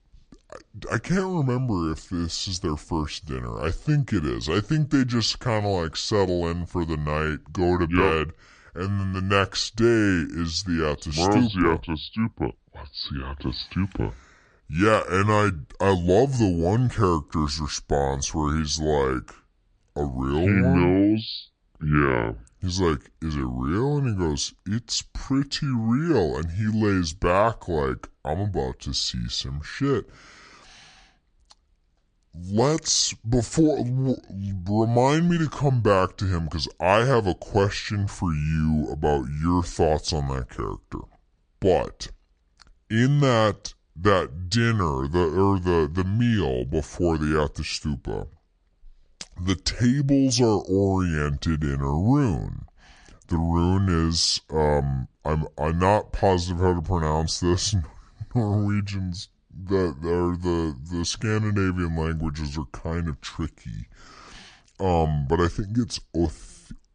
I, I can't remember if this is their first dinner I think it is I think they just kind of like settle in for the night go to yep. bed and then the next day is the Atastupa what's the Atta stupa yeah and I I love the one character's response where he's like a real he one? knows yeah he's like is it real and he goes it's pretty real and he lays back like I'm about to see some shit. Let's before remind me to come back to him because I have a question for you about your thoughts on that character. But in that that dinner the or the the meal before the At the Stupa, the tables are oriented in a rune. The rune is um, I'm, I'm not positive how to pronounce this. Norwegians that are the, the Scandinavian languages are kind of tricky, um, but I think it's